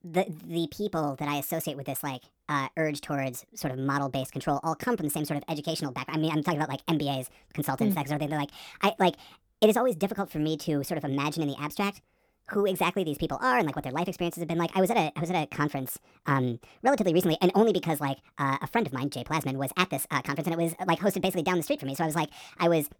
the people that i associate with this like uh, urge towards sort of model-based control all come from the same sort of educational background i mean i'm talking about like mbas consultants mm-hmm. that sort of thing like i like it is always difficult for me to sort of imagine in the abstract who exactly these people are and like what their life experiences have been like i was at a i was at a conference um relatively recently and only because like uh, a friend of mine, Jay Plasman, was at this uh, conference and it was like hosted basically down the street from me. So I was like, I was